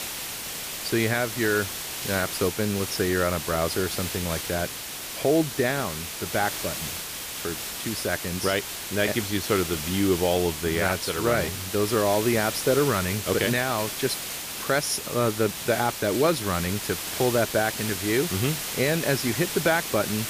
So you have your apps open. Let's say you're on a browser or something like that hold down the back button for two seconds right and that and gives you sort of the view of all of the apps that's that are right. running those are all the apps that are running okay. but now just press uh, the, the app that was running to pull that back into view mm-hmm. and as you hit the back button